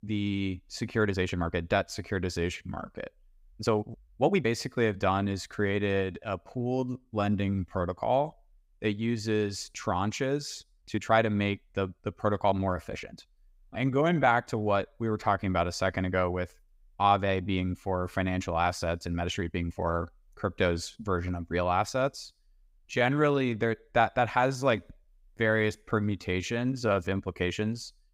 the securitization market, debt securitization market. And so, what we basically have done is created a pooled lending protocol that uses tranches to try to make the, the protocol more efficient. And going back to what we were talking about a second ago with ave being for financial assets and metastreet being for crypto's version of real assets, generally there that that has like various permutations of implications